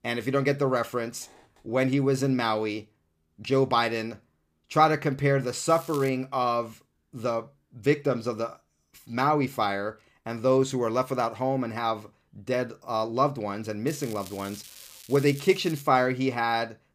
And if you don't get the reference, when he was in Maui, Joe Biden try to compare the suffering of the victims of the Maui fire and those who are left without home and have dead uh, loved ones and missing loved ones with a kitchen fire he had